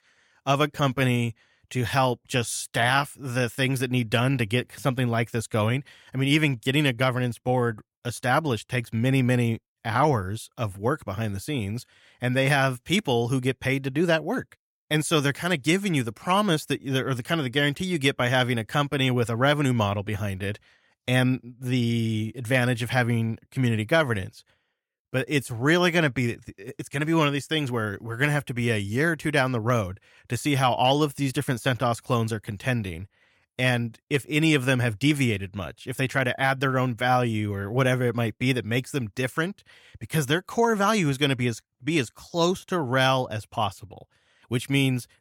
of a company to help just staff the things that need done to get something like this going. I mean, even getting a governance board established takes many, many hours of work behind the scenes. And they have people who get paid to do that work. And so they're kind of giving you the promise that, or the kind of the guarantee you get by having a company with a revenue model behind it and the advantage of having community governance. But it's really going to be it's going to be one of these things where we're gonna have to be a year or two down the road to see how all of these different CentOS clones are contending. and if any of them have deviated much, if they try to add their own value or whatever it might be that makes them different, because their core value is going to be as be as close to rel as possible. Which means